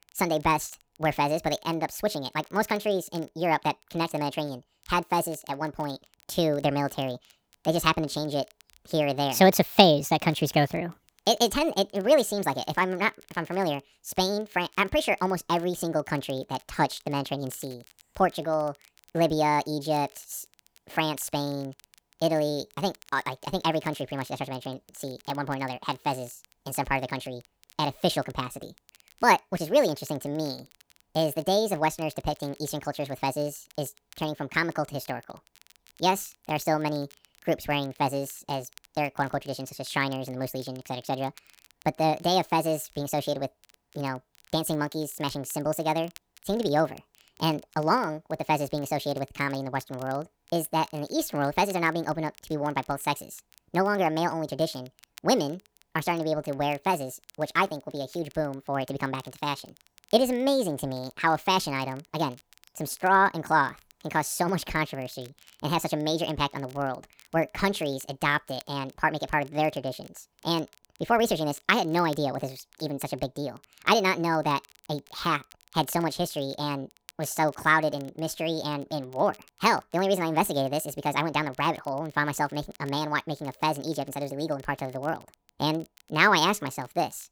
Sunday best wear fezes, but they ended up switching it. Like most countries in Europe that connect to the Mediterranean had fezes at one point to their military. They just happened to change it here or there. So it's a phase that countries go through. It it tend, it really seems like it. If I'm not if I'm familiar, Spain, France. I'm pretty sure almost every single country that touched the Mediterranean Sea, Portugal, Libya, Egypt, S- France, Spain, Italy. I think I, I think every country pretty much that touched the Mediterranean Sea at one point or another had fezes in some part of the country, at official capacity. But which is really interesting to me is the days of westerners depicting eastern cultures with fezzes is turning from comical to historical yes there are still many groups wearing fezzes as their quote unquote traditions such as shriners and the moose legion etc cetera, etc cetera. but the day of fezzes being associated with you know dancing monkeys smashing cymbals together seemed to be over and along with the fezzes being associated with comedy in the western world is that in the Eastern world, fezes are now being opened up to be worn by both sexes. No longer a male-only tradition, women are starting to be able to wear fezes, which I think will be a huge boom for it to become back into fashion. It is amazing to me how a fashion item, again, some straw and cloth can cause so much controversy and have such a major impact on the world, where countries adopt it and part make it part of their traditions. And before researching this, I had no idea what this was even such a big deal. I did not know that a hat had so much history and was so clouded in mystery and in war. Hell, the only reason I investigated this is because I went down the rabbit hole and found myself making a man wa- making a fez in Egypt and said it was illegal in parts of the world. And now I ask myself this